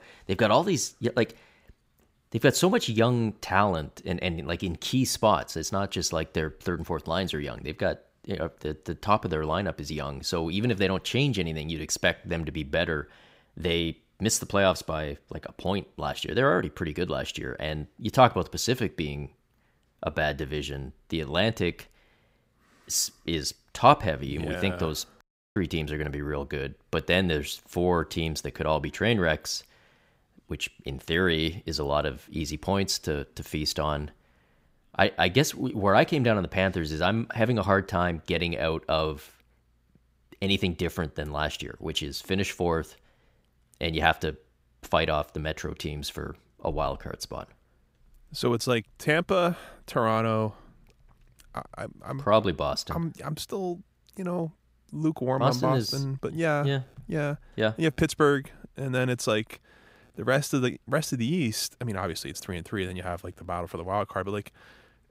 They've got all these, like, they've got so much young talent, and, and like in key spots, it's not just like their third and fourth lines are young. They've got you know, the the top of their lineup is young. So even if they don't change anything, you'd expect them to be better. They missed the playoffs by like a point last year. They're already pretty good last year, and you talk about the Pacific being a bad division. The Atlantic is. is top heavy and yeah. we think those three teams are gonna be real good, but then there's four teams that could all be train wrecks, which in theory is a lot of easy points to to feast on. I I guess we, where I came down on the Panthers is I'm having a hard time getting out of anything different than last year, which is finish fourth and you have to fight off the Metro teams for a wild card spot. So it's like Tampa, Toronto, I I'm Probably Boston. I'm, I'm still, you know, lukewarm Boston on Boston. Is, but yeah, yeah, yeah. yeah. You have Pittsburgh, and then it's like the rest of the rest of the East. I mean, obviously it's three and three. And then you have like the battle for the wild card. But like,